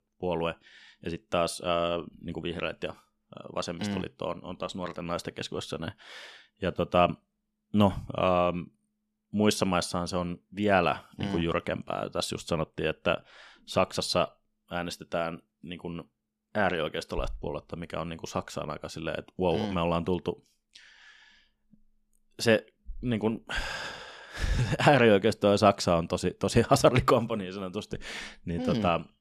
puolue. Ja sitten taas äh, niinku vihreät ja vasemmistoliitto mm. on, on taas nuorten naisten keskuudessa. Ja tota, no, ähm, muissa maissahan se on vielä mm. niinku, jyrkempää. Ja tässä just sanottiin, että Saksassa äänestetään niinku, äärioikeistolähtöpuoluetta, mikä on niinku, Saksaan aika silleen, että wow, mm. me ollaan tultu... Se niinku, äärioikeisto ja Saksa on tosi, tosi hasardikomponi, niin sanotusti. Niin mm. tota...